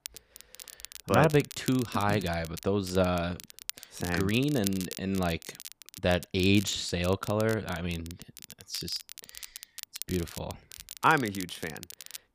i not a big too high mm-hmm. guy, but those uh Same. green and and like that age sail color, I mean, it's just it's beautiful. I'm a huge fan.